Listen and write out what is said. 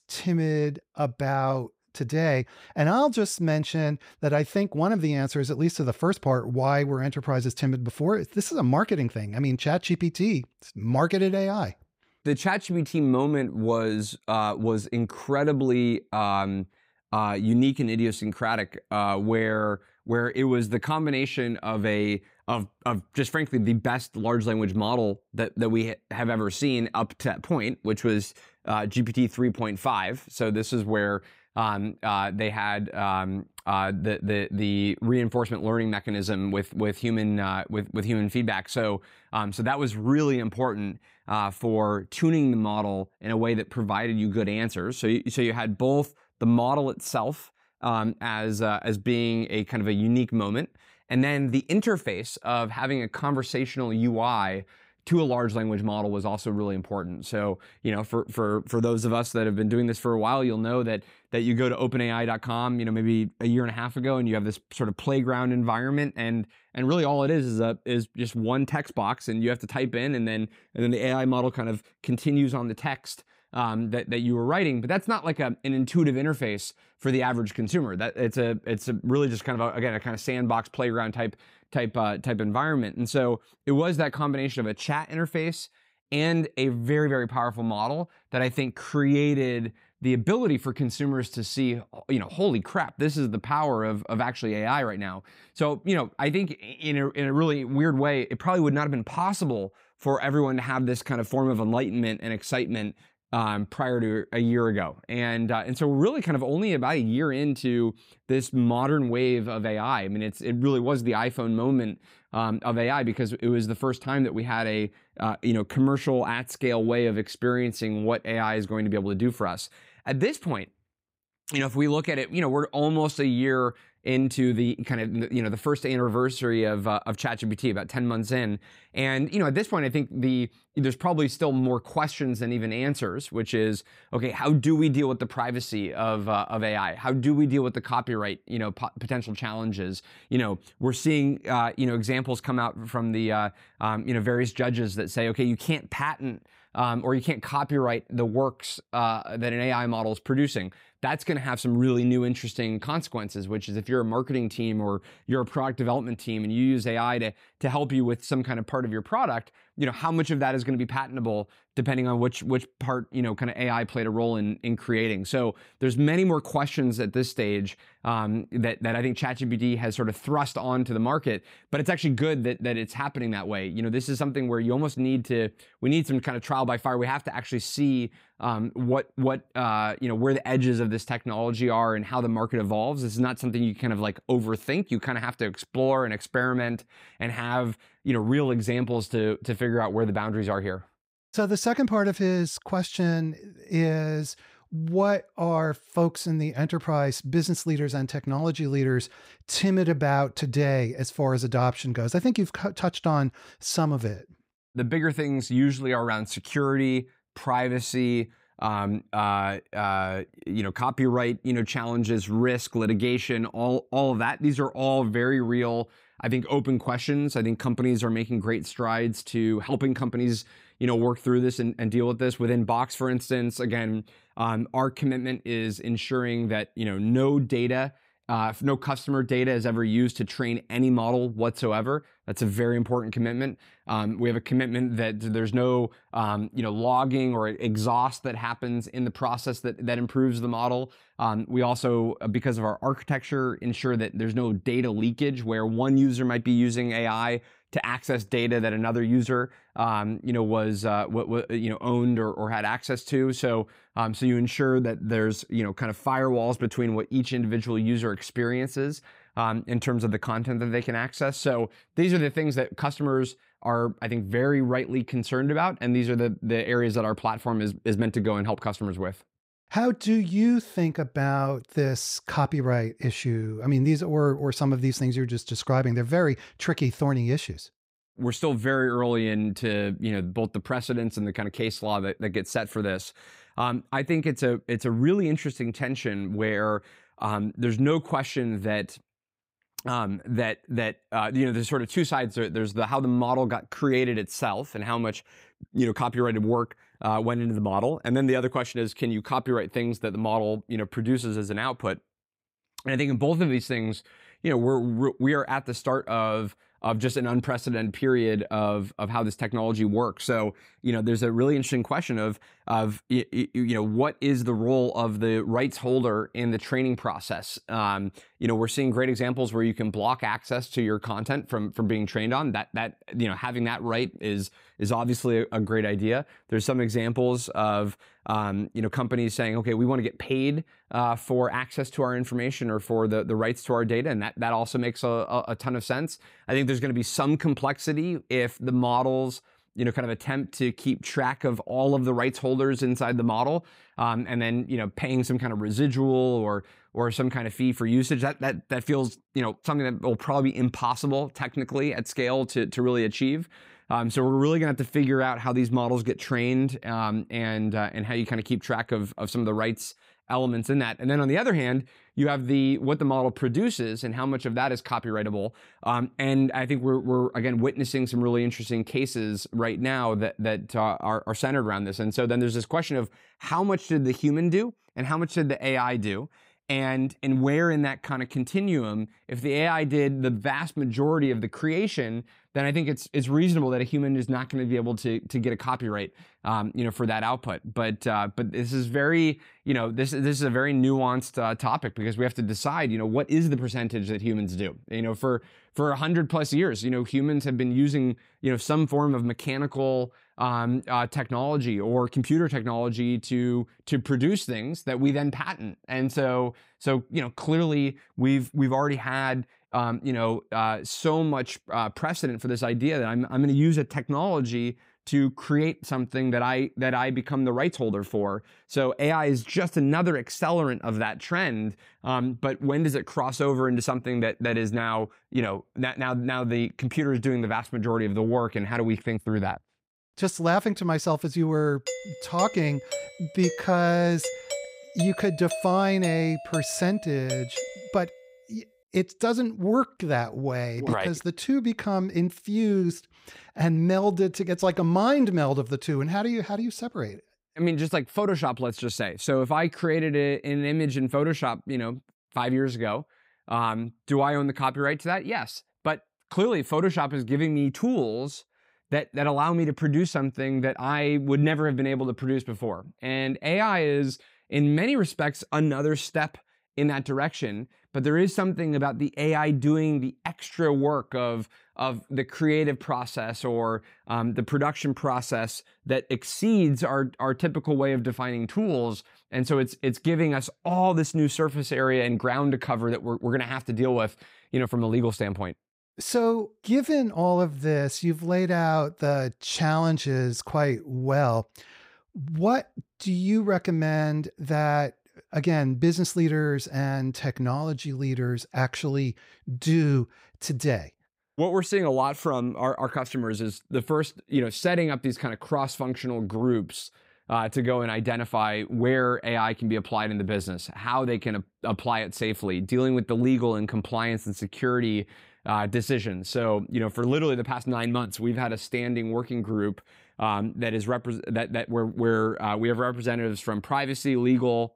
timid about? Today and I'll just mention that I think one of the answers, at least to the first part, why were enterprises timid before? Is this is a marketing thing. I mean, ChatGPT it's marketed AI. The ChatGPT moment was uh, was incredibly um, uh, unique and idiosyncratic, uh, where where it was the combination of a of of just frankly the best large language model that that we ha- have ever seen up to that point, which was uh, GPT three point five. So this is where um, uh, they had um, uh, the, the the reinforcement learning mechanism with with human uh, with with human feedback. So um, so that was really important uh, for tuning the model in a way that provided you good answers. So you, so you had both the model itself um, as uh, as being a kind of a unique moment, and then the interface of having a conversational UI to a large language model was also really important so you know for, for for those of us that have been doing this for a while you'll know that that you go to openai.com you know maybe a year and a half ago and you have this sort of playground environment and and really all it is is a, is just one text box and you have to type in and then and then the ai model kind of continues on the text um, that, that you were writing, but that's not like a, an intuitive interface for the average consumer. That, it's a, it's a really just kind of a, again a kind of sandbox playground type, type, uh, type environment. And so it was that combination of a chat interface and a very, very powerful model that I think created the ability for consumers to see, you know, holy crap, this is the power of of actually AI right now. So you know, I think in a, in a really weird way, it probably would not have been possible for everyone to have this kind of form of enlightenment and excitement. Um, prior to a year ago and uh, and so we're really kind of only about a year into this modern wave of AI I mean it's it really was the iPhone moment um, of AI because it was the first time that we had a uh, you know commercial at scale way of experiencing what AI is going to be able to do for us at this point you know if we look at it you know we're almost a year, into the kind of you know the first anniversary of uh, of ChatGPT about ten months in and you know at this point I think the there's probably still more questions than even answers which is okay how do we deal with the privacy of, uh, of AI how do we deal with the copyright you know, po- potential challenges you know we're seeing uh, you know examples come out from the uh, um, you know various judges that say okay you can't patent um, or you can't copyright the works uh, that an AI model is producing that's going to have some really new interesting consequences which is if you you're a marketing team or your product development team and you use AI to, to help you with some kind of part of your product you know how much of that is going to be patentable depending on which which part you know kind of ai played a role in in creating so there's many more questions at this stage um, that that i think ChatGPD has sort of thrust onto the market but it's actually good that that it's happening that way you know this is something where you almost need to we need some kind of trial by fire we have to actually see um, what what uh, you know where the edges of this technology are and how the market evolves this is not something you kind of like overthink you kind of have to explore and experiment and have you know real examples to, to figure out where the boundaries are here so the second part of his question is what are folks in the enterprise business leaders and technology leaders timid about today as far as adoption goes i think you've c- touched on some of it the bigger things usually are around security privacy um. Uh. Uh. You know, copyright. You know, challenges, risk, litigation. All. All of that. These are all very real. I think open questions. I think companies are making great strides to helping companies. You know, work through this and, and deal with this. Within Box, for instance. Again, um, our commitment is ensuring that you know no data, uh, no customer data, is ever used to train any model whatsoever. That's a very important commitment. Um, we have a commitment that there's no um, you know, logging or exhaust that happens in the process that, that improves the model. Um, we also, because of our architecture, ensure that there's no data leakage where one user might be using AI to access data that another user um, you know, was uh, what, what, you know owned or, or had access to. So um, so you ensure that there's you know kind of firewalls between what each individual user experiences. Um, in terms of the content that they can access, so these are the things that customers are, I think, very rightly concerned about, and these are the the areas that our platform is is meant to go and help customers with. How do you think about this copyright issue? I mean, these or or some of these things you're just describing—they're very tricky, thorny issues. We're still very early into you know both the precedents and the kind of case law that, that gets set for this. Um, I think it's a it's a really interesting tension where um, there's no question that. Um, that, that, uh, you know, there's sort of two sides. There's the, how the model got created itself and how much, you know, copyrighted work, uh, went into the model. And then the other question is, can you copyright things that the model, you know, produces as an output? And I think in both of these things, you know we're we are at the start of of just an unprecedented period of of how this technology works. So you know there's a really interesting question of of you know what is the role of the rights holder in the training process? Um, you know we're seeing great examples where you can block access to your content from from being trained on that that you know having that right is is obviously a, a great idea. There's some examples of um, you know companies saying okay we want to get paid uh, for access to our information or for the the rights to our data and that that also makes a, a ton of sense. I think there's going to be some complexity if the models, you know, kind of attempt to keep track of all of the rights holders inside the model, um, and then you know, paying some kind of residual or or some kind of fee for usage. That that that feels, you know, something that will probably be impossible technically at scale to, to really achieve. Um, so we're really going to have to figure out how these models get trained um, and uh, and how you kind of keep track of of some of the rights. Elements in that, and then on the other hand, you have the what the model produces and how much of that is copyrightable. Um, and I think we're, we're again witnessing some really interesting cases right now that that uh, are are centered around this. And so then there's this question of how much did the human do and how much did the AI do. And and where in that kind of continuum, if the AI did the vast majority of the creation, then I think it's it's reasonable that a human is not going to be able to, to get a copyright, um, you know, for that output. But uh, but this is very you know this this is a very nuanced uh, topic because we have to decide you know what is the percentage that humans do. You know, for for a hundred plus years, you know, humans have been using you know some form of mechanical. Um, uh, technology or computer technology to, to produce things that we then patent. And so, so you know, clearly we've, we've already had, um, you know, uh, so much uh, precedent for this idea that I'm, I'm going to use a technology to create something that I, that I become the rights holder for. So AI is just another accelerant of that trend. Um, but when does it cross over into something that, that is now, you know, now, now the computer is doing the vast majority of the work and how do we think through that? Just laughing to myself as you were talking because you could define a percentage, but it doesn't work that way because right. the two become infused and melded to it's like a mind meld of the two and how do you how do you separate it? I mean just like Photoshop, let's just say. So if I created a, an image in Photoshop you know five years ago, um, do I own the copyright to that? Yes, but clearly Photoshop is giving me tools. That, that allow me to produce something that i would never have been able to produce before and ai is in many respects another step in that direction but there is something about the ai doing the extra work of, of the creative process or um, the production process that exceeds our, our typical way of defining tools and so it's, it's giving us all this new surface area and ground to cover that we're, we're going to have to deal with you know from a legal standpoint so given all of this you've laid out the challenges quite well what do you recommend that again business leaders and technology leaders actually do today what we're seeing a lot from our, our customers is the first you know setting up these kind of cross-functional groups uh, to go and identify where ai can be applied in the business how they can ap- apply it safely dealing with the legal and compliance and security uh, decision. So, you know, for literally the past nine months, we've had a standing working group um, that is repre- that, that where uh, we have representatives from privacy, legal,